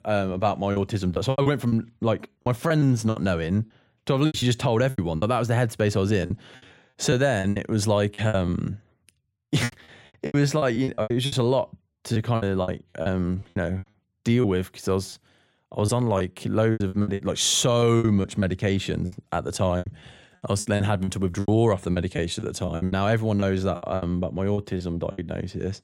um, about my autism. So I went from like my friends not knowing. So I have literally just told everyone that that was the headspace I was in. So then it was like, um, it was like you know, it was just a lot to kind of like um, you know deal with because I was I was on like loads of medic like so much medications at the time. I was then having to withdraw off the medication at the time. Now everyone knows that about um, my autism diagnosis.